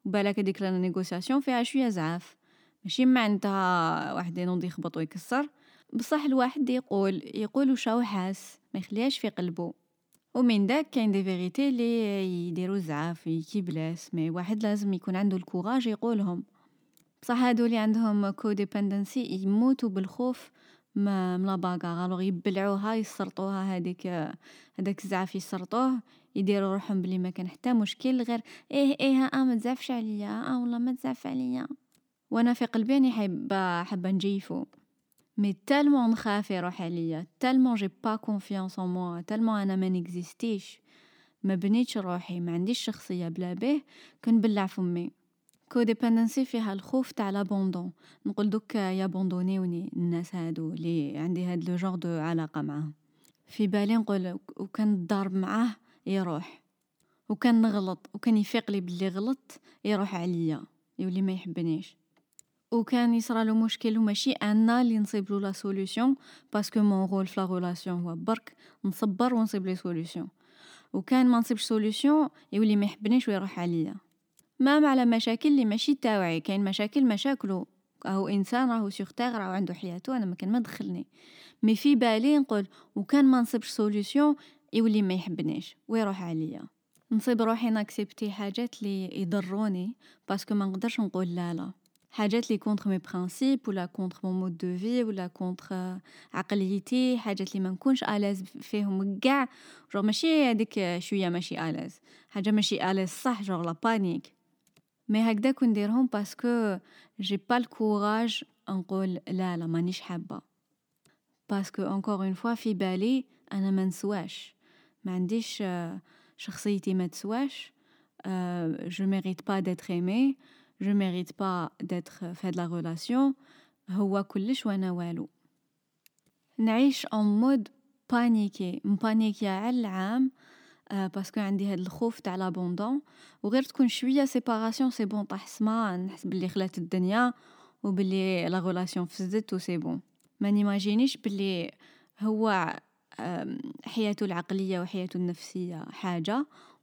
بلاك هذيك لا نيغوسياسيون فيها شويه زعاف ماشي معناتها واحد ينوض يخبط ويكسر بصح الواحد قول يقول يقول شاو حاس ما يخليهاش في قلبه ومن داك كاين دي فيريتي لي يديروا زعاف كي مي واحد لازم يكون عنده الكوراج يقولهم صح هادو لي عندهم كو ديبندنسي يموتوا بالخوف ما باقة لاباكا يبلعوها يسرطوها هاديك هداك الزعف يسرطوه يديرو روحهم بلي ما كان حتى مشكل غير ايه ايه ها اه ما تزعفش عليا اه والله ما تزعف عليا وانا في قلبي راني حابه حابه نجيفو مي تالمو نخاف يروح عليا تالمو جي با كونفيونس اون مو تالمو انا ما نكزيستيش ما بنيتش روحي ما عنديش شخصيه بلا به كنبلع فمي كوديبندنسي فيها الخوف تاع لابوندون نقول دوك يا بندوني الناس هادو اللي عندي هاد لو دو علاقه معاه في بالي نقول وكان ضرب معاه يروح وكان نغلط وكان يفقلي لي بلي غلط يروح عليا يولي ما يحبنيش وكان يصرى له مشكل وماشي انا اللي نصيبلو له لا سوليوشن باسكو مون رول فلا ريلاسيون هو برك نصبر ونصيب لي سوليوشن وكان ما نصيبش سوليوشن يولي ما يحبنيش ويروح عليا مام على مشاكل اللي ماشي تاوعي كاين مشاكل مشاكله أو إنسان راهو سيختار راهو عنده حياته أنا ما كان ما دخلني ما في بالي نقول وكان ما نصيبش سوليسيون يولي ما يحبنيش ويروح عليا نصيب روحي نكسبتي حاجات لي يضروني باسكو ما نقدرش نقول لا لا حاجات لي كونتر مي برينسيپ ولا كونتر مون مود دو في ولا كونتر عقليتي حاجات لي ما نكونش الاز فيهم كاع جو ماشي هذيك شويه ماشي الاز حاجه ماشي الاز صح جو لا بانيك mais quelquefois quand parce que j'ai pas le courage à me dire non parce que encore une fois fi bali suis quand je suis une personne je je ne mérite pas d'être aimé je ne mérite pas d'être fait de la relation c'est tout ça qui est un problème je suis en mode panique panique alam باسكو uh, عندي هاد الخوف تاع لابوندون وغير تكون شويه سيباراسيون سي بون طحسما نحس باللي خلات الدنيا وباللي لا غولاسيون فزت و سي بون ما نيماجينيش باللي هو uh, حياته العقليه وحياته النفسيه حاجه